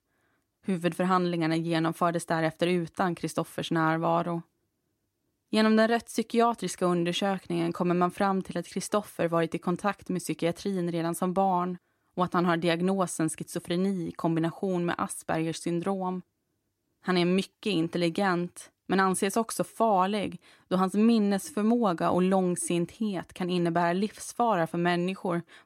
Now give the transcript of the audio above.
Huvudförhandlingarna genomfördes därefter utan Kristoffers närvaro. Genom den rätt psykiatriska undersökningen kommer man fram till att Kristoffer varit i kontakt med psykiatrin redan som barn och att han har diagnosen schizofreni i kombination med Aspergers syndrom. Han är mycket intelligent, men anses också farlig då hans minnesförmåga och långsinthet kan innebära livsfara för människor